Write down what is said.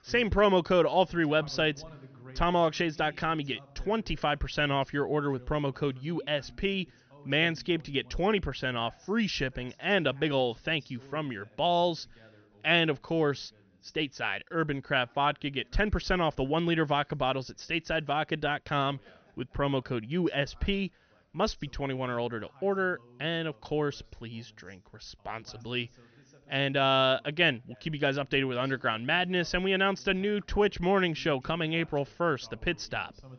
Same promo code, all three websites TomahawkShades.com, you get 25% off your order with promo code USP. Manscaped, to get 20% off free shipping and a big old thank you from your balls and of course stateside urban craft vodka get 10% off the one liter vodka bottles at statesidevodka.com with promo code usp must be 21 or older to order and of course please drink responsibly and uh, again we'll keep you guys updated with underground madness and we announced a new twitch morning show coming april 1st the pit stop